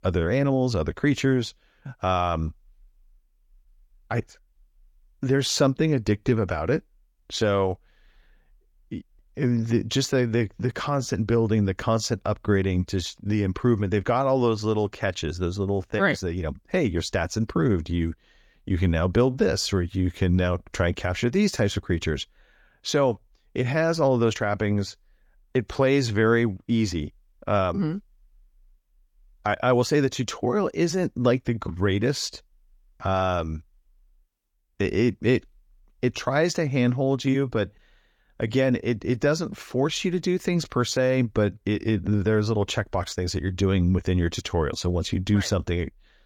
other animals, other creatures. Um, I there's something addictive about it. So the, just the, the the constant building, the constant upgrading to the improvement. They've got all those little catches, those little things right. that you know. Hey, your stats improved. You. You can now build this, or you can now try and capture these types of creatures. So it has all of those trappings. It plays very easy. Um, mm-hmm. I, I will say the tutorial isn't like the greatest, um, it, it, it tries to handhold you, but again, it, it doesn't force you to do things per se, but it, it there's little checkbox things that you're doing within your tutorial. So once you do right. something,